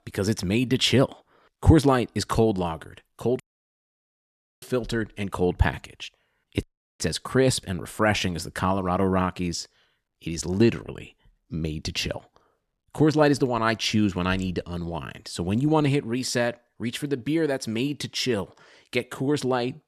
because it's made to chill. Coors Light is cold lagered, cold filtered, and cold packaged. It's as crisp and refreshing as the Colorado Rockies. It is literally made to chill. Coors Light is the one I choose when I need to unwind. So when you want to hit reset, Reach for the beer that's made to chill. Get Coors Light